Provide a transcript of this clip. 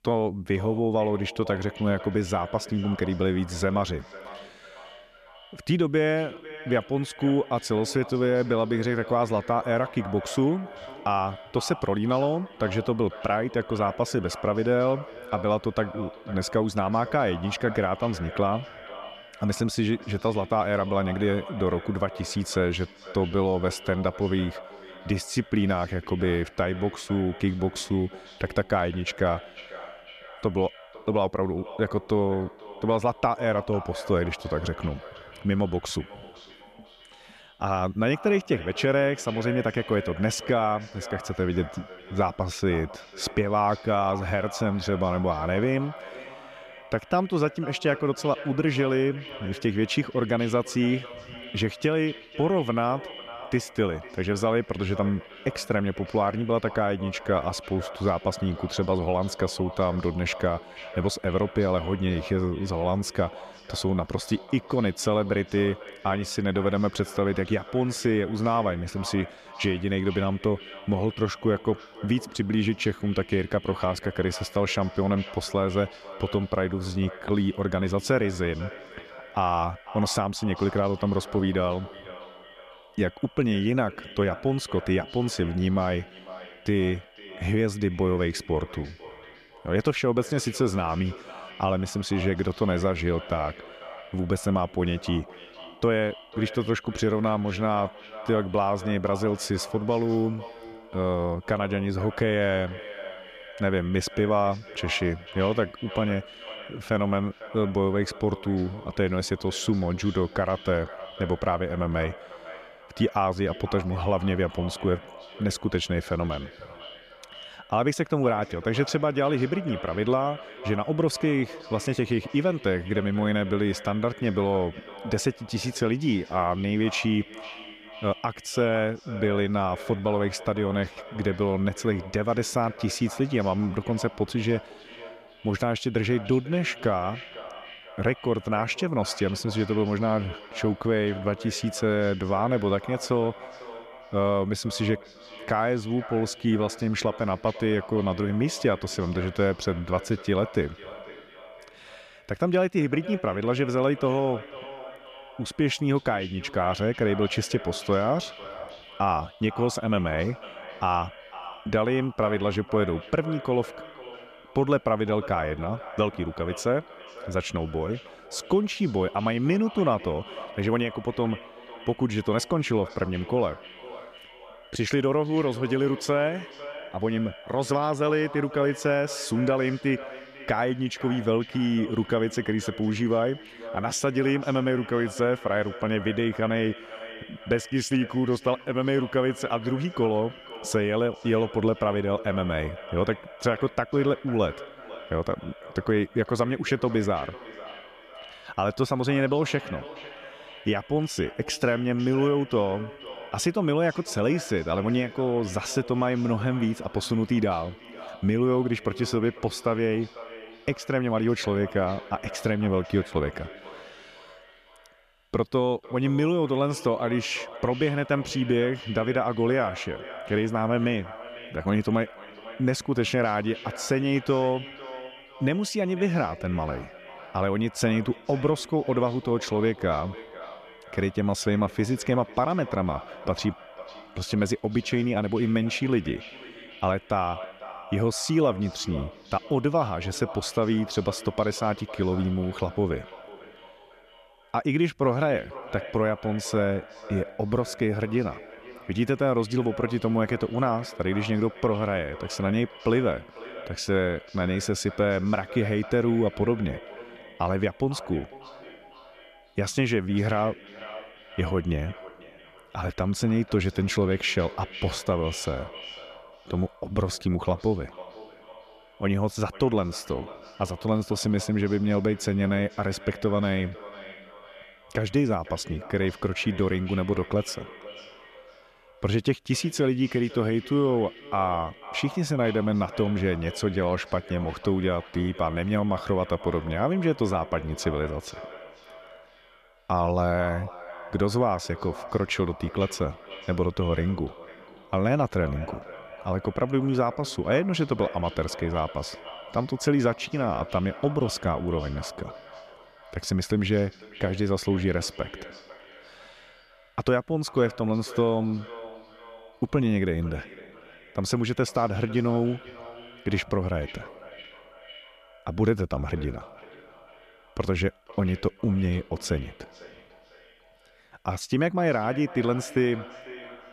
to vyhovovalo, když to tak řeknu, jakoby zápasníkům, který byli víc zemaři. V té době v Japonsku a celosvětově byla bych řekl taková zlatá éra kickboxu, a to se prolínalo, takže to byl Pride jako zápasy bez pravidel a byla to tak dneska už známá k která tam vznikla. A myslím si, že, ta zlatá éra byla někdy do roku 2000, že to bylo ve stand-upových disciplínách, jakoby v Thai boxu, kickboxu, tak taká jednička. To, to byla opravdu, jako to, to byla zlatá éra toho postoje, když to tak řeknu, mimo boxu. A na některých těch večerech, samozřejmě tak, jako je to dneska, dneska chcete vidět zápasy zpěváka s hercem třeba, nebo já nevím, tak tam to zatím ještě jako docela udrželi v těch větších organizacích, že chtěli porovnat ty styly. Takže vzali, protože tam extrémně populární byla taká jednička a spoustu zápasníků třeba z Holandska jsou tam do dneška, nebo z Evropy, ale hodně jich je z Holandska. To jsou naprostý ikony, celebrity, ani si nedovedeme představit, jak Japonci je uznávají. Myslím si, že jediný, kdo by nám to mohl trošku jako víc přiblížit Čechům, tak je Jirka Procházka, který se stal šampionem posléze po tom prajdu vzniklý organizace Rizin. A on sám si několikrát o tom rozpovídal, jak úplně jinak to Japonsko, ty Japonci vnímají ty hvězdy bojových sportů. Jo, je to všeobecně sice známý, ale myslím si, že kdo to nezažil, tak vůbec se má ponětí. To je, když to trošku přirovná, možná ty jak blázně Brazilci z fotbalu, Kanaďani z hokeje, nevím, my z piva, Češi, jo, tak úplně fenomen bojových sportů, a to jedno, jestli je to sumo, judo, karate, nebo právě MMA v Ázii a hlavně v Japonsku je neskutečný fenomen. Ale abych se k tomu vrátil. Takže třeba dělali hybridní pravidla, že na obrovských vlastně těch jejich eventech, kde mimo jiné byly standardně bylo 10 tisíce lidí a největší akce byly na fotbalových stadionech, kde bylo necelých 90 tisíc lidí. A mám dokonce pocit, že možná ještě držej do dneška rekord návštěvnosti. Já myslím si, že to byl možná Chokeway v 2002 nebo tak něco. Uh, myslím si, že KSV polský vlastně jim šlape na paty jako na druhém místě a to si vám, děl, že to je před 20 lety. Tak tam dělají ty hybridní pravidla, že vzali toho úspěšného k který byl čistě postojář a někoho z MMA a dali jim pravidla, že pojedou první kolovk podle pravidel K1, velký rukavice, začnou boj, skončí boj a mají minutu na to, takže oni jako potom, pokud že to neskončilo v prvním kole, přišli do rohu, rozhodili ruce a oni jim rozvázeli ty rukavice, sundali jim ty k velký rukavice, které se používají a nasadili jim MMA rukavice, frajer úplně vydejchaný, bez kyslíků, dostal MMA rukavice a druhý kolo se jelo, jelo, podle pravidel MMA. Jo, tak třeba jako takovýhle úlet. Jo, ta, takový, jako za mě, už je to bizar. Ale to samozřejmě nebylo všechno. Japonci extrémně milují to. Asi to milují jako celý svět, ale oni jako zase to mají mnohem víc a posunutý dál. Milují, když proti sobě postavějí extrémně malého člověka a extrémně velkého člověka. Proto oni milují to a když proběhne ten příběh Davida a Goliáše, který známe my, tak oni to mají neskutečně rádi a cení to nemusí ani vyhrát ten malej, ale oni cení tu obrovskou odvahu toho člověka, který těma svýma fyzickýma parametrama patří prostě mezi obyčejný nebo i menší lidi. Ale ta jeho síla vnitřní, ta odvaha, že se postaví třeba 150 kilovýmu chlapovi. A i když prohraje, tak pro Japonce je obrovský hrdina. Vidíte ten rozdíl oproti tomu, jak je to u nás? Tady, když někdo prohraje, tak se na něj plive tak se na něj se mraky hejterů a podobně. Ale v Japonsku, jasně, že výhra je hodně, ale tam se něj to, že ten člověk šel a postavil se tomu obrovskému chlapovi. Oni ho za to A za to si myslím, že by měl být ceněný a respektovaný každý zápasník, který vkročí do ringu nebo do klece. Protože těch tisíce lidí, kteří to hejtujou a všichni se najdeme na tom, že něco dělal špatně, mohl to udělat týp a neměl machrovat a podobně. Já vím, že je to západní civilizace. Ale kdo z vás jako vkročil do té klece nebo do toho ringu? Ale ne na tréninku, ale jako pravdu zápasu. A jedno, že to byl amatérský zápas. Tam to celý začíná a tam je obrovská úroveň dneska. Tak si myslím, že každý zaslouží respekt. A to Japonsko je v tomhle tom Úplně někde jinde. Tam se můžete stát hrdinou, když prohrajete. A budete tam hrdina. Protože oni to umějí ocenit. A s tím, jak mají rádi tyhle, sty,